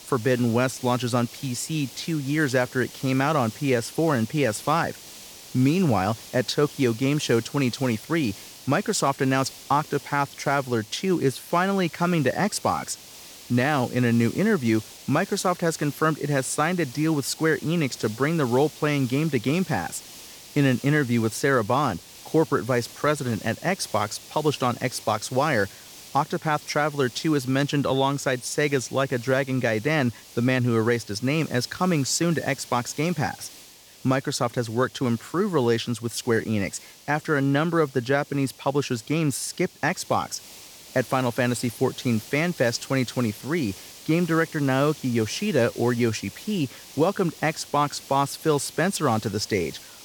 Forbidden West launches on PC two years after it came out on PS4 and PS5. Meanwhile, at Tokyo Game Show 2023, Microsoft announced Octopath Traveler 2 is finally coming to Xbox. Now, in a new interview, Microsoft has confirmed it has signed a deal with Square Enix to bring the role playing game to Game Pass. In an interview with Sarah Bond, corporate vice president at Xbox, published on Xbox Wire, Octopath Traveler 2 is mentioned alongside Sega's Like a Dragon Gaiden, the man who erased his name, as coming soon to Xbox Game Pass. Microsoft has worked to improve relations with Square Enix after a number of the Japanese publishers' games skipped Xbox. At Final Fantasy XIV FanFest 2023, game director Naoki Yoshida, or Yoshi P, welcomed Xbox boss Phil Spencer onto the stage,